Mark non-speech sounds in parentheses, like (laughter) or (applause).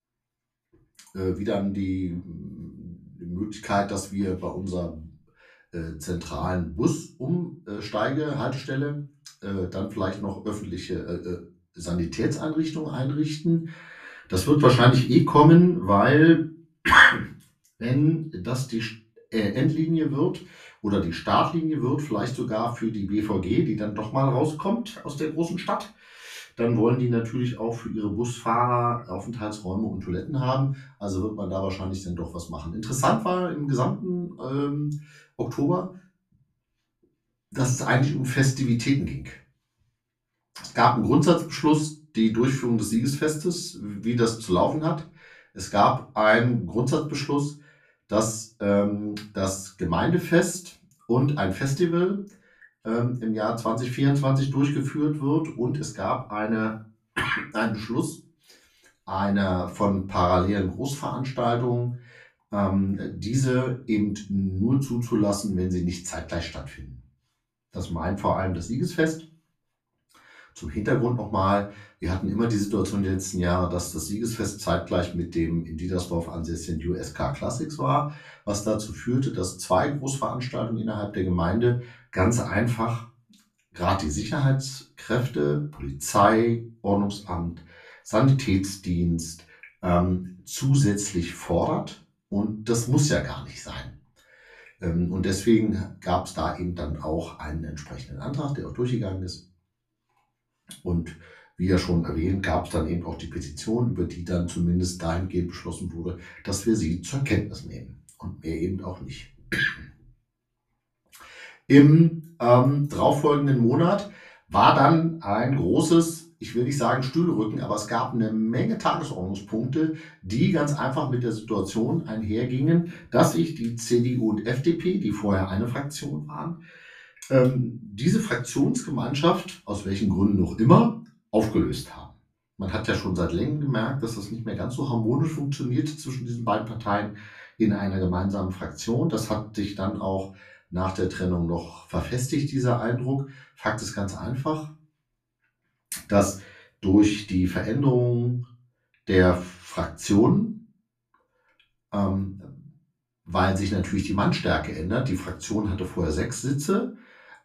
Wie dann die, die Möglichkeit, dass wir bei unserer äh, zentralen Busumsteige, äh, Haltestelle, äh, dann vielleicht noch öffentliche äh, äh, Sanitätseinrichtungen einrichten. Das wird wahrscheinlich eh kommen, weil (laughs) wenn das die... Endlinie wird oder die Startlinie wird, vielleicht sogar für die BVG, die dann doch mal rauskommt aus der großen Stadt. Dann wollen die natürlich auch für ihre Busfahrer Aufenthaltsräume und Toiletten haben. Also wird man da wahrscheinlich dann doch was machen. Interessant war im gesamten ähm, Oktober, dass es eigentlich um Festivitäten ging. Es gab einen Grundsatzbeschluss, die Durchführung des Siegesfestes, wie das zu laufen hat. Es gab einen Grundsatzbeschluss, dass ähm, das Gemeindefest und ein Festival ähm, im Jahr 2024 durchgeführt wird. Und es gab eine, (laughs) einen Beschluss einer von parallelen Großveranstaltungen, ähm, diese eben nur zuzulassen, wenn sie nicht zeitgleich stattfinden. Das meint vor allem das Siegesfest. Zum Hintergrund nochmal, wir hatten immer die Situation in den letzten Jahre, dass das Siegesfest zeitgleich mit dem in Diedersdorf ansässigen USK Classics war, was dazu führte, dass zwei Großveranstaltungen innerhalb der Gemeinde ganz einfach gerade die Sicherheitskräfte, Polizei, Ordnungsamt, Sanitätsdienst ähm, zusätzlich fordert. Und das muss ja gar nicht sein. Und deswegen gab es da eben dann auch einen entsprechenden Antrag, der auch durchgegangen ist. Und wie ja schon erwähnt, gab es dann eben auch die Petition, über die dann zumindest dahingehend beschlossen wurde, dass wir sie zur Kenntnis nehmen und mehr eben auch nicht. Im ähm, folgenden Monat war dann ein großes, ich will nicht sagen Stühlrücken, aber es gab eine Menge Tagesordnungspunkte, die ganz einfach mit der Situation einhergingen, dass sich die CDU und FDP, die vorher eine Fraktion waren, diese Fraktionsgemeinschaft, aus welchen Gründen noch immer, aufgelöst haben. Man hat ja schon seit Längen gemerkt, dass das nicht mehr ganz so harmonisch funktionierte zwischen diesen beiden Parteien in einer gemeinsamen Fraktion. Das hat sich dann auch nach der Trennung noch verfestigt, dieser Eindruck. Fakt ist ganz einfach: dass durch die Veränderung der Fraktionen, ähm, weil sich natürlich die Mannstärke ändert. Die Fraktion hatte vorher sechs Sitze.